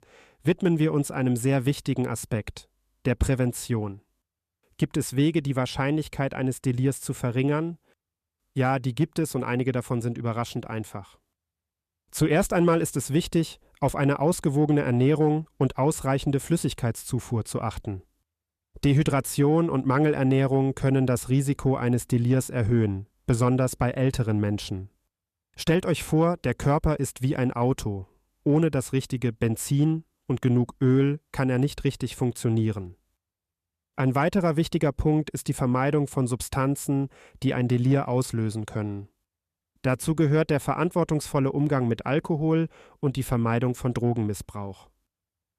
widmen wir uns einem sehr wichtigen Aspekt, der Prävention. Gibt es Wege, die Wahrscheinlichkeit eines Delirs zu verringern? Ja, die gibt es und einige davon sind überraschend einfach. Zuerst einmal ist es wichtig, auf eine ausgewogene Ernährung und ausreichende Flüssigkeitszufuhr zu achten. Dehydration und Mangelernährung können das Risiko eines Delirs erhöhen, besonders bei älteren Menschen. Stellt euch vor, der Körper ist wie ein Auto. Ohne das richtige Benzin und genug Öl kann er nicht richtig funktionieren. Ein weiterer wichtiger Punkt ist die Vermeidung von Substanzen, die ein Delir auslösen können. Dazu gehört der verantwortungsvolle Umgang mit Alkohol und die Vermeidung von Drogenmissbrauch.